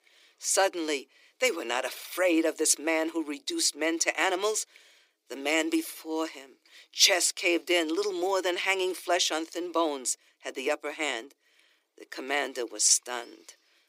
Suddenly, they were not afraid of this man who reduced men to animals. The man before him, chest caved in, little more than hanging flesh on thin bones, had the upper hand. The commander was stunned.